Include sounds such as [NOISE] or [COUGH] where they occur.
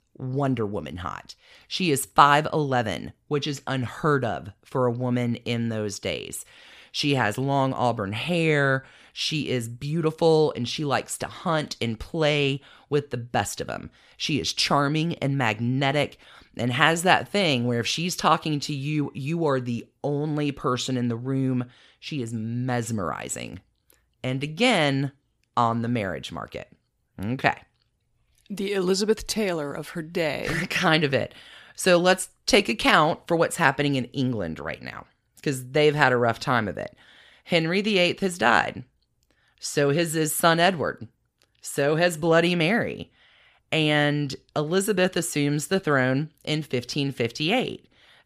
Wonder Woman hot. She is 5'11, which is unheard of for a woman in those days. She has long auburn hair. She is beautiful and she likes to hunt and play with the best of them. She is charming and magnetic and has that thing where if she's talking to you, you are the only person in the room. She is mesmerizing. And again, on the marriage market. Okay. The Elizabeth Taylor of her day. [LAUGHS] kind of it. So let's take account for what's happening in England right now because they've had a rough time of it. Henry VIII has died so has his son edward so has bloody mary and elizabeth assumes the throne in 1558